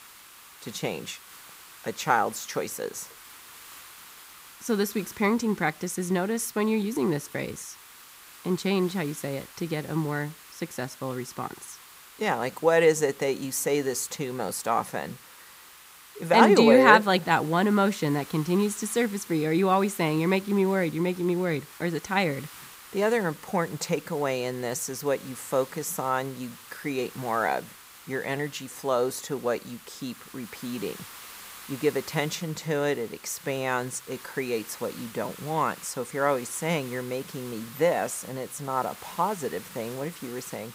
to change a child's choices. So, this week's parenting practice is notice when you're using this phrase and change how you say it to get a more successful response. Yeah, like what is it that you say this to most often? Evaluate. And do you have like that one emotion that continues to surface for you? Are you always saying, you're making me worried, you're making me worried, or is it tired? The other important takeaway in this is what you focus on, you create more of. Your energy flows to what you keep repeating you give attention to it it expands it creates what you don't want so if you're always saying you're making me this and it's not a positive thing what if you were saying